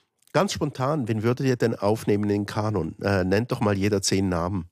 ganz spontan, wen würdet ihr denn aufnehmen in den Kanon? Äh, nennt doch mal jeder zehn Namen.